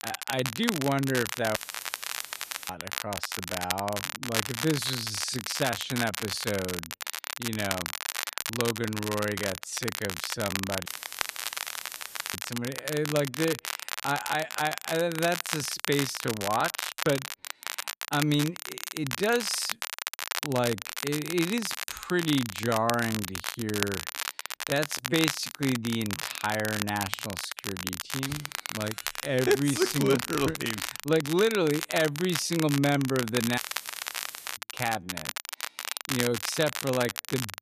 I, I do wonder if that shot across the bow. Like if this was a succession episode, you know. Logan Roy got sick of somebody elevate somebody. Like, the, I, I, I, that's a space to watch. But, I mean, it, it does like it, it is pretty jarring to hear. That's basically the entire national security team. Like every like single, literally. Pre, like literally every single member of the national cabinet. You know, except for like the